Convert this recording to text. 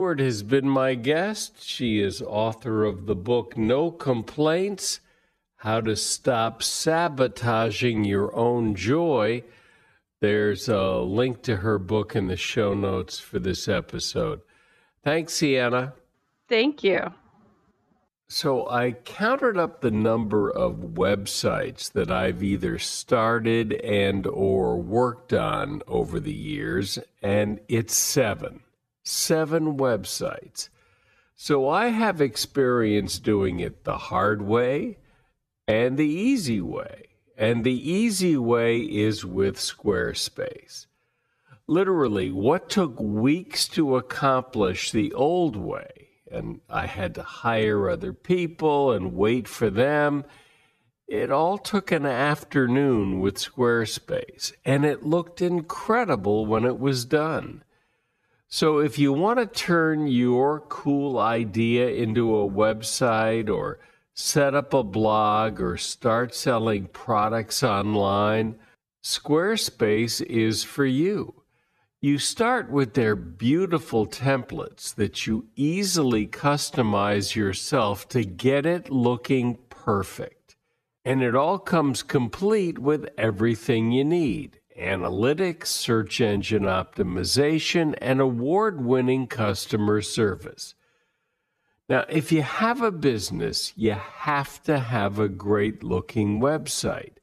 has been my guest. She is author of the book No Complaints: How to Stop Sabotaging Your Own Joy. There's a link to her book in the show notes for this episode. Thanks, Sienna. Thank you. So I counted up the number of websites that I've either started and or worked on over the years and it's 7. 7 websites. So, I have experience doing it the hard way and the easy way. And the easy way is with Squarespace. Literally, what took weeks to accomplish the old way, and I had to hire other people and wait for them, it all took an afternoon with Squarespace. And it looked incredible when it was done. So, if you want to turn your cool idea into a website, or set up a blog, or start selling products online, Squarespace is for you. You start with their beautiful templates that you easily customize yourself to get it looking perfect. And it all comes complete with everything you need analytics, search engine optimization, and award winning customer service. Now, if you have a business, you have to have a great looking website.